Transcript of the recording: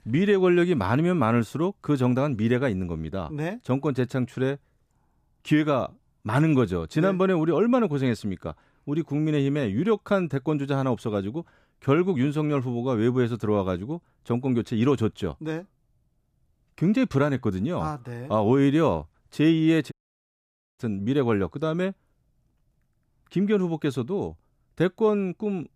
미래 권력이 많으면 많을수록 그 정당은 미래가 있는 겁니다. 네? 정권 재창출에 기회가 많은 거죠. 지난번에 네. 우리 얼마나 고생했습니까? 우리 국민의힘에 유력한 대권주자 하나 없어가지고 결국 윤석열 후보가 외부에서 들어와가지고 정권교체 이뤄졌죠. 네? 굉장히 불안했거든요. 아, 네. 아 오히려 제2의 제3의 같은 미래 권력, 그 다음에 김건 후보께서도 대권